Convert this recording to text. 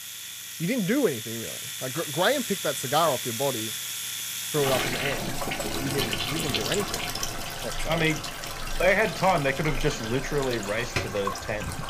You didn't do anything, really. Like, Gra- Graham picked that cigar off your body... Threw it up in the air. You didn't... You didn't do anything. Epso... I mean... They had time. They could have just literally raced to the tent